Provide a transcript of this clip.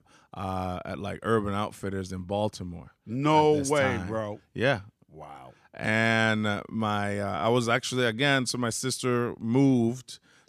uh, at like Urban Outfitters in Baltimore. No way, time. bro. Yeah. Wow. And my, uh, I was actually again. So, my sister moved.